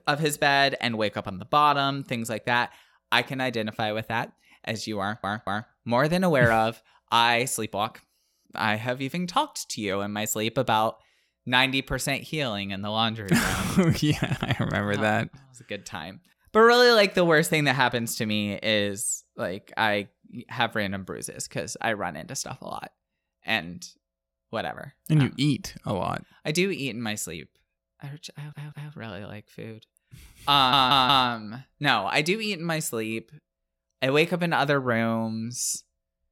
of his bed and wake up on the bottom. Things like that. I can identify with that, as you are more than aware of. I sleepwalk. I have even talked to you in my sleep about ninety percent healing in the laundry room. yeah, I remember oh, that. That was a good time. But really, like the worst thing that happens to me is like I have random bruises because I run into stuff a lot, and whatever. And you um, eat a lot. I do eat in my sleep. I really like food. um, no, I do eat in my sleep. I wake up in other rooms.